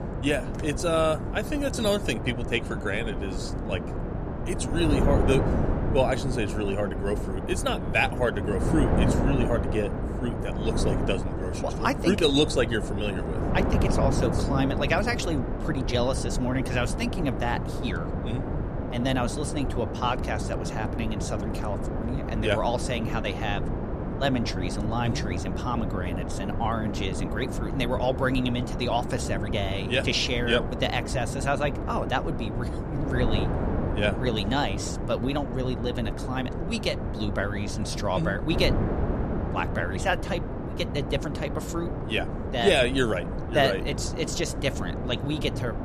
Yeah, it's uh I think that's another thing people take for granted is like it's really hard the well I shouldn't say it's really hard to grow fruit. It's not that hard to grow fruit. It's really hard to get fruit that looks like it does in the grocery well, store. I fruit think, that looks like you're familiar with. I think it's also it's, climate. Like I was actually pretty jealous this morning cuz I was thinking of that here. Mm-hmm. And then I was listening to a podcast that was happening in Southern California, and they yeah. were all saying how they have lemon trees and lime mm-hmm. trees and pomegranates and oranges and grapefruit. And they were all bringing them into the office every day yeah. to share yeah. with the excesses. I was like, oh, that would be really, yeah. really nice. But we don't really live in a climate. We get blueberries and strawberries. Mm-hmm. We get blackberries, that type. We get a different type of fruit. Yeah. That, yeah, you're, right. you're that right. it's It's just different. Like we get to.